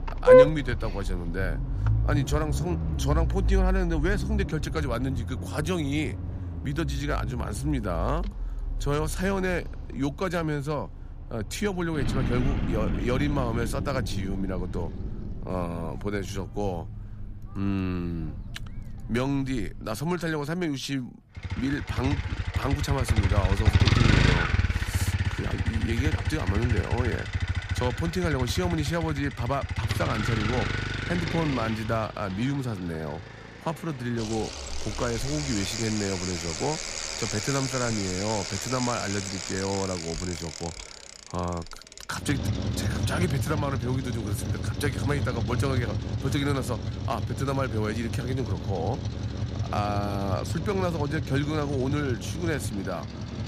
안영미 됐다고 하셨는데, 아니, 저랑 성, 저랑 폰팅을 하는데 왜 성대 결절까지 왔는지 그 과정이, 믿어지지가 아주 많습니다. 저요, 사연에 욕까지 하면서, 어, 튀어 보려고 했지만, 결국, 여, 린 마음에 썼다가지움이라고 또, 어, 보내주셨고, 음, 명디, 나 선물 타려고 3 6 0십밀 방, 방구 참았습니다. 어서어서 어서 폰팅해요. 그, 이, 얘기가 앞뒤가 안 맞는데요, 예. 저 폰팅하려고 시어머니, 시아버지 밥, 밥상 안 차리고, 핸드폰 만지다, 아, 미움 샀네요. 화 풀어드리려고, 고가의 소고기 외식했네요 보내주셨고 저 베트남 사람이에요 베트남말 알려드릴게요라고 보내주셨고 아 어, 그, 갑자기 제가 갑자기 베트남말을 배우기도 좀 그렇습니다 갑자기 가만히 있다가 멀쩡하게 벌떡 일어나서 아 베트남말 배워야지 이렇게 하기는 좀 그렇고 어, 아~ 술병 나서 어제 결근하고 오늘 출근했습니다